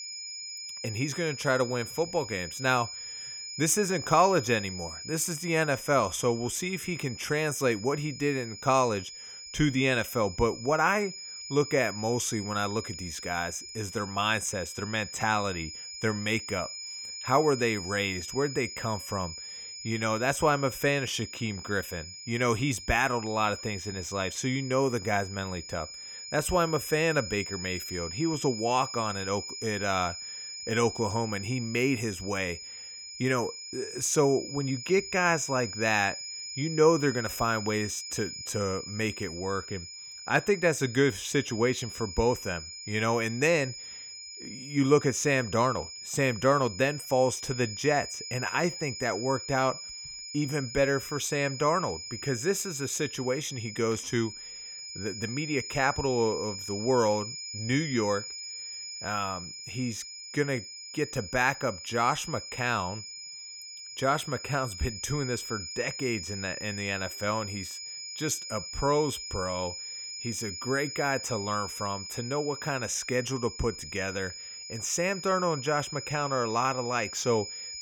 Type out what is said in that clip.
and he's going to try to win football games. Now, this isn't college anymore. This is the NFL. So we'll see if he can translate what he did in college to the NFL. But what I look at mostly when I look at these guys is their mindsets, their mentality, their makeup. How were they raised? Where'd they come from? You know, that's why I'm a fan of Shaquem Griffin. You know, he's battled a lot of things in his life. So you know the guy's mentally tough. That's why I'm a fan of Baker Mayfield. He was a walk on at, o- at, uh, at Oklahoma, and he made his way you know so when you get guys like that you know they're gonna find ways to to make it work and i think that's a good situation for both them you know and then you look at sam darnold sam darnold then falls to the jets and i think that worked out even better for sam darnold because this is a situation he goes to the, the media capital of the world new york um, he's gonna Get to back up Josh McCown. Josh McCown's been doing this for decades in the in the NFL and he's just a pros pro. He's a great guy to learn from, to know what kind of schedule to put together. And Sam Darnold and Josh McCown are a lot alike, so